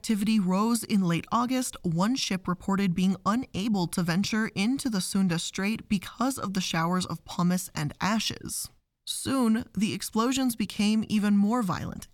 rose in late August. One ship reported being unable to venture into the Sunda Strait because of the showers of pumice and ashes. Soon, the explosions became even more violent,